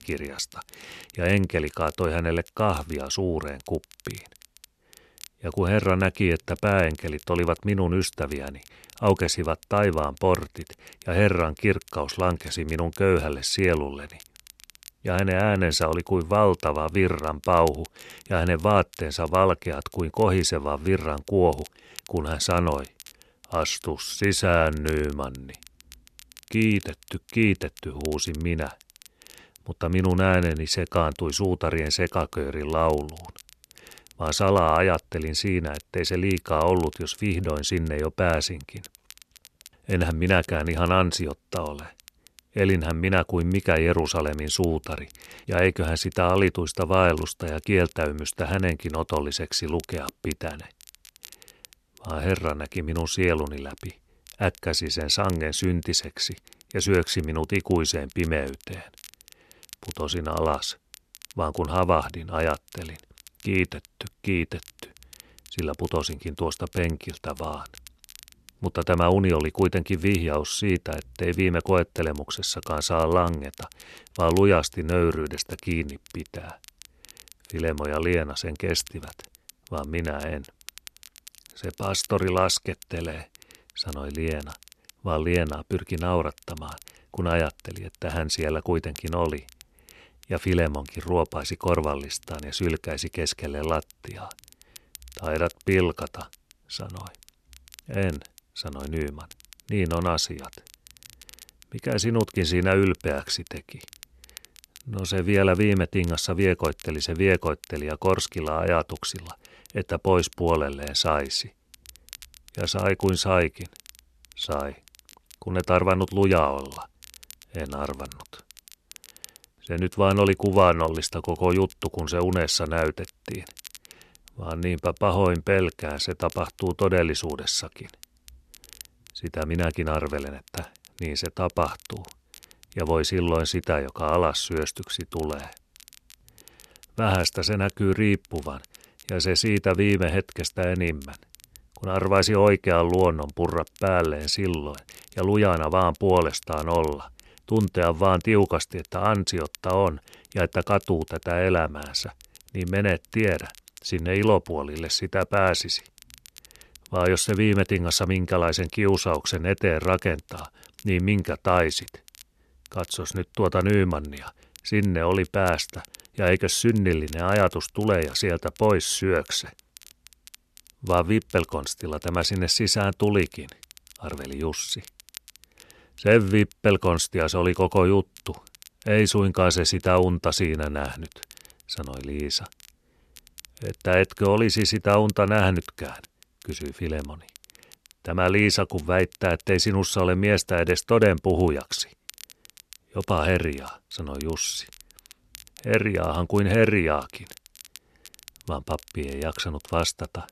Ja enkeli kaatoi hänelle kahvia suureen kuppiin. Ja kun Herra näki, että pääenkelit olivat minun ystäviäni, aukesivat taivaan portit, ja Herran kirkkaus lankesi minun köyhälle sielulleni. Ja hänen äänensä oli kuin valtava virran pauhu, ja hänen vaatteensa valkeat kuin kohisevan virran kuohu, kun hän sanoi, astu sisään, nyymanni. Kiitetty, kiitetty, huusin minä, mutta minun ääneni sekaantui suutarien sekaköörin lauluun vaan salaa ajattelin siinä, ettei se liikaa ollut, jos vihdoin sinne jo pääsinkin. Enhän minäkään ihan ansiotta ole. Elinhän minä kuin mikä Jerusalemin suutari, ja eiköhän sitä alituista vaellusta ja kieltäymystä hänenkin otolliseksi lukea pitäne. Vaan Herra näki minun sieluni läpi, äkkäsi sen sangen syntiseksi ja syöksi minut ikuiseen pimeyteen. Putosin alas, vaan kun havahdin, ajattelin kiitetty, kiitetty, sillä putosinkin tuosta penkiltä vaan. Mutta tämä uni oli kuitenkin vihjaus siitä, ettei viime koettelemuksessakaan saa langeta, vaan lujasti nöyryydestä kiinni pitää. Filemo ja Liena sen kestivät, vaan minä en. Se pastori laskettelee, sanoi Liena, vaan Lienaa pyrki naurattamaan, kun ajatteli, että hän siellä kuitenkin oli, ja Filemonkin ruopaisi korvallistaan ja sylkäisi keskelle lattiaa. Taidat pilkata, sanoi. En, sanoi Nyyman. Niin on asiat. Mikä sinutkin siinä ylpeäksi teki? No se vielä viime tingassa viekoitteli se viekoitteli ja korskilla ajatuksilla, että pois puolelleen saisi. Ja sai kuin saikin. Sai, kun et arvannut lujaa olla. En arvannut. Se nyt vain oli kuvaannollista koko juttu, kun se unessa näytettiin. Vaan niinpä pahoin pelkään se tapahtuu todellisuudessakin. Sitä minäkin arvelen, että niin se tapahtuu. Ja voi silloin sitä, joka alas syöstyksi tulee. Vähästä se näkyy riippuvan, ja se siitä viime hetkestä enimmän. Kun arvaisi oikean luonnon purra päälleen silloin, ja lujana vaan puolestaan olla, tuntea vaan tiukasti, että ansiotta on ja että katuu tätä elämäänsä, niin mene tiedä, sinne ilopuolille sitä pääsisi. Vaan jos se viime tingassa minkälaisen kiusauksen eteen rakentaa, niin minkä taisit? Katsos nyt tuota nyymannia, sinne oli päästä, ja eikö synnillinen ajatus tule ja sieltä pois syökse? Vaan vippelkonstilla tämä sinne sisään tulikin, arveli Jussi. Se oli koko juttu. Ei suinkaan se sitä unta siinä nähnyt, sanoi Liisa. Että etkö olisi sitä unta nähnytkään, kysyi Filemoni. Tämä Liisa kun väittää, ettei sinussa ole miestä edes toden puhujaksi. Jopa herjaa, sanoi Jussi. Herjaahan kuin herjaakin. Vaan pappi ei jaksanut vastata,